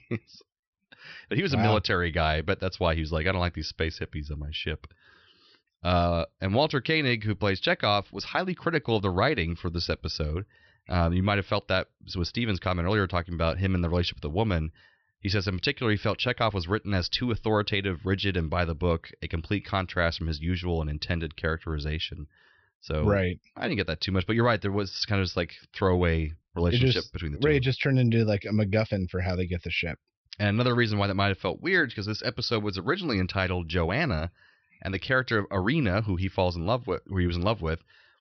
he was a wow. military guy, but that's why he was like, "I don't like these space hippies on my ship." Uh, and Walter Koenig, who plays Chekhov, was highly critical of the writing for this episode. Um, you might have felt that so with Steven's comment earlier, talking about him and the relationship with the woman. He says in particular, he felt Chekhov was written as too authoritative, rigid, and by the book—a complete contrast from his usual and intended characterization. So, right. I didn't get that too much, but you're right. There was kind of just like throwaway relationship just, between the two. Right, it just turned into like a MacGuffin for how they get the ship. And another reason why that might have felt weird because this episode was originally entitled Joanna, and the character of Arena, who he falls in love with, where he was in love with,